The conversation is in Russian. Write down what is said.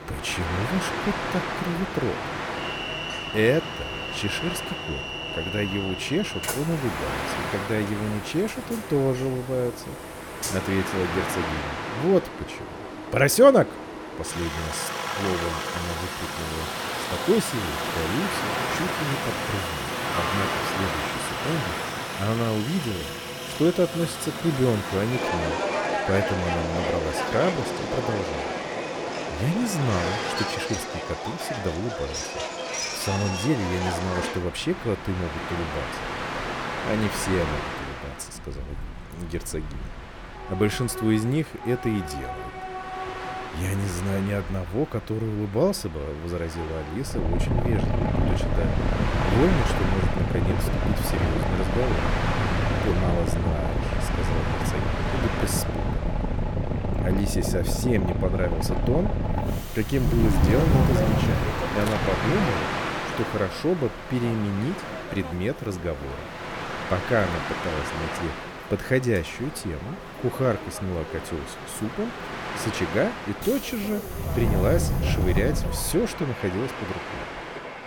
«Почему ваш кот так кривит рот?» «Это чеширский кот» когда его чешут, он улыбается, и когда его не чешут, он тоже улыбается, — ответила герцогиня. — Вот почему. — Поросенок! — последнее слово она выкрикнула с такой силой, что Алиуса чуть ли не подпрыгнула. Однако в следующую секунду она увидела, что это относится к ребенку, а не к ней. Поэтому она набралась храбрости и продолжала. — Я не знала, что чеширские коты всегда улыбаются. «В самом деле я не знала, что вообще коты могут улыбаться». «Они все могут улыбаться», — сказала герцогиня. «А большинство из них это и делает». «Я не знаю ни одного, который улыбался бы», — возразила Алиса очень вежливо, будучи довольной, что может наконец вступить в серьезный разговор. «Ты мало знаешь», — сказала герцогиня. «Это бесспорно». Алисе совсем не понравился тон, каким было сделано это замечание. И она подумала, что хорошо бы переменить предмет разговора. Пока она пыталась найти подходящую тему, кухарка сняла котел с супом, с очага и тотчас же принялась швырять все, что находилось под рукой.